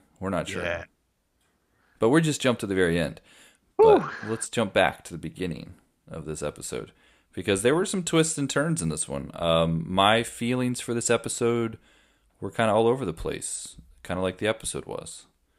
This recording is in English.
We're not sure, yeah. but we're just jumped to the very end. Ooh. But let's jump back to the beginning of this episode because there were some twists and turns in this one. Um, my feelings for this episode were kind of all over the place, kind of like the episode was.